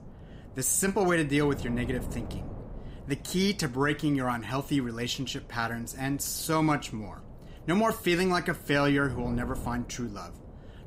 the simple way to deal with your negative thinking, the key to breaking your unhealthy relationship patterns, and so much more. No more feeling like a failure who will never find true love.